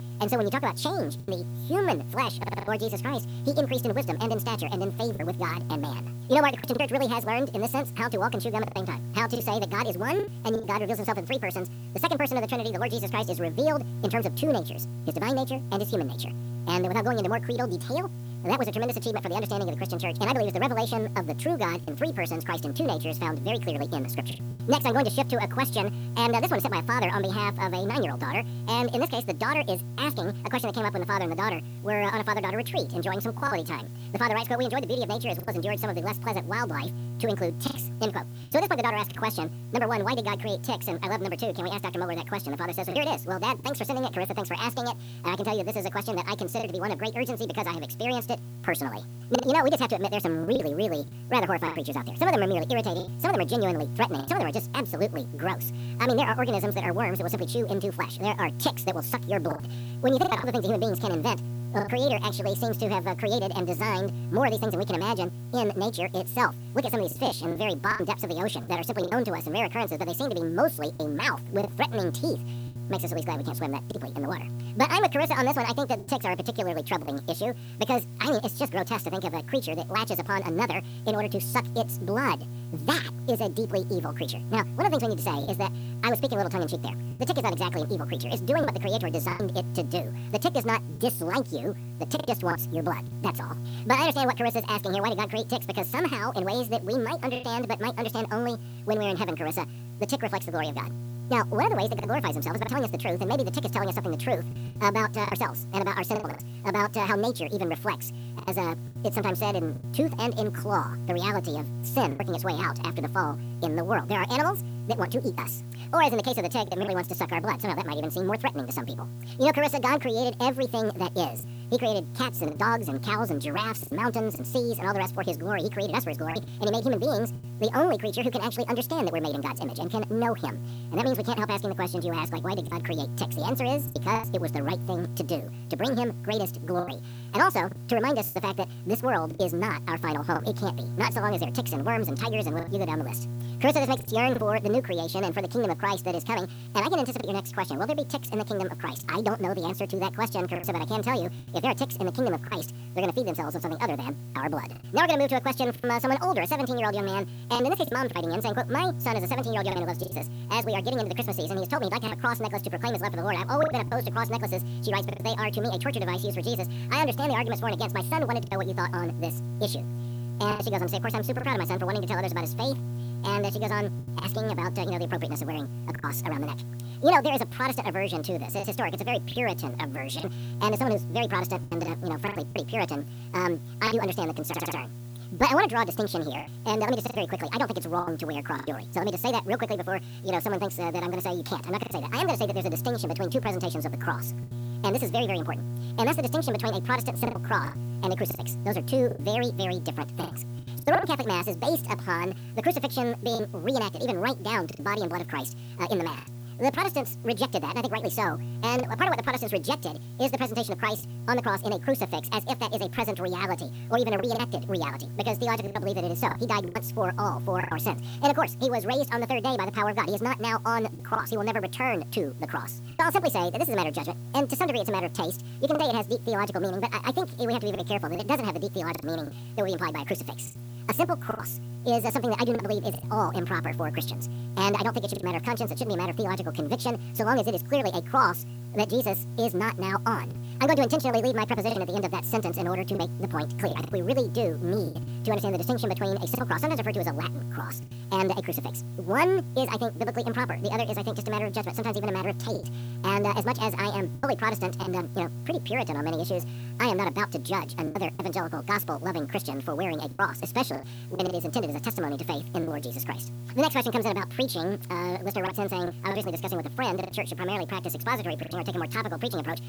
And so when you talk about change in the human flesh of the Lord Jesus Christ, he increased in wisdom and in stature and in favor with God and man. You know, Mark, the Christian church really has learned in this sense how to walk and chew gum at the same time. How to say that God is one, and yet God reveals himself in three persons. The second person of the Trinity, the Lord Jesus Christ, is revealed in terms of two natures his divine nature and his human nature. And without going into more creedal detail, that was a tremendous achievement for the understanding of the christian church and i believe is the revelation of the true god in three persons christ in two natures found very clearly in scripture. next i'm going to shift to a question and uh, this one is sent by a father on behalf of a nine-year-old daughter and in this case the daughter is asking a question that came up when the father and the daughter were on a father-daughter retreat enjoying some quality time the father writes quote we enjoyed the beauty of nature as well as endured some of the less pleasant wildlife to include ticks end quote so at this point the daughter asks a question number one why did god create ticks and i love number two can we ask dr Moeller that question the father says so here it is well dad thanks for sending it carissa thanks for asking it and i can tell you that this is a question that i consider to be one of great urgency because i have experienced it personally now, you know, we just have to admit there are some really, really rather horrifying creatures out there. Some of them are merely irritating. Some of them are genuinely threatening. Some of them are just absolutely gross. I mean, there are organisms that are worms that will simply chew into flesh, there are ticks that will suck your blood. When you think about all the things that human beings can invent, well, the Creator actually seems to have uh, created and designed more of these things than we can imagine in nature itself. Look at some of these fish in the very bottom depths of the ocean that are simply known to us in rare occurrences but they seem to be mostly a mouth with threatening teeth. Makes us at least glad we can't swim that deeply in the water. But I'm with Carissa on this one. I think that the ticks are a particularly troubling issue because I mean it's just grotesque to think of a creature that latches upon another in order to suck its blood. That is a deeply evil creature. now, one of the things we need to say is that i was speaking a little tongue in cheek there. the tick is not exactly an evil creature. it's doing what the creator designed it to do. the tick does not dislike you. the tick just wants your blood. that's all. but i understand what carissa's asking here. why did god create ticks? because somehow, in ways that we might understand, but might understand only when we're in heaven, carissa, the tick reflects the glory of god. Now, one of the ways that God glorifies himself is by telling us the truth, and maybe the tick is telling us something the truth about uh, ourselves and about our sinfulness, about uh, how nature even reflects, as uh, it's sometimes said in tooth and in claw, the reality of sin working its way out after the fall in the world. There are animals that want to eat us. Or, as in the case of the tick that merely wants to suck our blood. Somehow that might even seem more threatening to some people. You know, Carissa, God created everything that is. He created cats and dogs and cows and giraffes and mountains and seas and all the rest for His glory. He created us for His glory and He made human beings the only creature who can actually understand that we're made in God's image and can know Him. And that means we can't help asking the questions you ask, like, why did God create ticks? The answer is because it was the right thing to do, to bring him greatest glory. And also to remind us of the fact that this world is not our final home. It can't be, not so long as there are ticks and worms and tigers and what well, you go down the list. Carissa, this makes us yearn for the new creation and for the kingdom of Christ that is coming. And I can anticipate your next question. Will there be ticks in the kingdom of Christ? I don't know the answer to that question, Carissa, but I can tell you if there are ticks in the kingdom of Christ, they're going to feed themselves on something other than our blood. Now we're going to move to a question from uh, someone older, a 17 year old young man. And in this case the mom's writing in saying quote my son is a 17-year-old young man who loves Jesus as we are getting into the Christmas season he has told me he'd like to have a cross necklace to proclaim his love for the Lord I have always been opposed to cross necklaces she writes because they are to me a torture device used for Jesus I understand the arguments for and against my son wanted to know what you thought on this issue and she goes on to say of course I'm super proud of my son for wanting to tell others about his faith and she goes on Asking about uh, you know the appropriateness of wearing a cross around the neck, you know there is a Protestant aversion to this. It's historic. It's a very Puritan aversion, and as someone who's very Protestant and uh, you know frankly pretty Puritan, um, I do understand the concern. But I want to draw a distinction here. And uh, let me just say very quickly, I don't think it's wrong to wear cross jewelry. So let me just say that real quickly before, you know, someone thinks uh, that I'm going to say you can't. I'm not going to say that. I am going to say that there's a distinction between two presentations of the cross. And this is very, very important. And that's the distinction between a Protestant simple cross and a crucifix. Those are two very, very different things. So the Roman Catholic Mass is based upon. The crucifixion being reenacted, even right down to the body and blood of Christ uh, in the Mass. The Protestants rejected that, and I think rightly so. And a part of what the Protestants rejected is the presentation of Christ. On the cross in a crucifix, as if that is a present reality or even a reenacted reality, because theologically we don't believe that it is so. He died once for all for our sins. And of course, he was raised on the third day by the power of God. He is not now on the cross, he will never return to the cross. So I'll simply say that this is a matter of judgment and to some degree it's a matter of taste you can say it has deep theological meaning but i, I think we have to be very careful that it doesn't have the deep theological meaning that would be implied by a crucifix a simple cross is something that i do not believe is at all improper for christians and i don't think it should be a matter of conscience it shouldn't be a matter of theological conviction so long as it is clearly a cross that jesus is not now on i'm going to intentionally leave my preposition at the end of that sentence in order to make the point clear i think we really do need to understand the distinction between a simple cross sometimes referred to as a latin cross and a crucifix one is i think biblically improper the other is i think just a matter of judgment sometimes even a matter of taste and uh, as much as i am fully protestant and um, you know pretty puritan on many issues I am not about to judge another evangelical gospel loving Christian for wearing a cross, especially when it is intended as a testimony to faith in the Lord Jesus Christ. The next question comes in about preaching. Uh, a listener writes in saying, I was recently discussing with a friend if a church should primarily practice expository preaching or take a more topical preaching approach.